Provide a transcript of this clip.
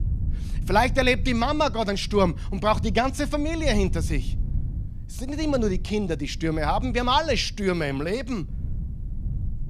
Vielleicht erlebt die Mama gerade einen Sturm und braucht die ganze Familie hinter sich. Es sind nicht immer nur die Kinder, die Stürme haben. Wir haben alle Stürme im Leben.